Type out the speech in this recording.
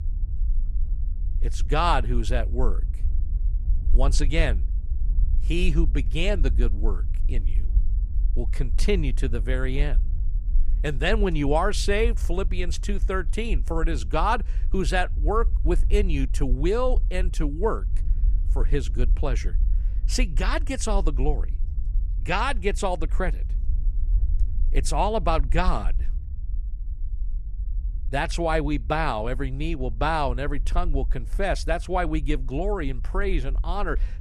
it's god who's at work once again he who began the good work in you will continue to the very end and then when you are saved philippians 2:13 for it is god who's at work within you to will and to work for his good pleasure see god gets all the glory god gets all the credit it's all about god that's why we bow, every knee will bow and every tongue will confess. That's why we give glory and praise and honor.